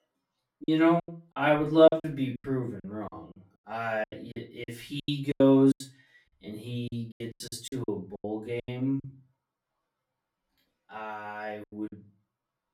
you know, I would love to be proven wrong. Uh, if he goes and he gets us to a bowl game, I would